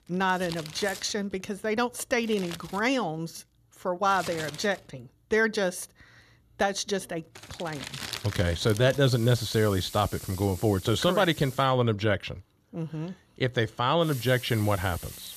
not an objection, because they don't state any grounds for why they're objecting. They're just, that's just a claim. Okay, so that doesn't necessarily stop it from going forward. So somebody Correct. can file an objection. Mm-hmm. If they file an objection, what happens?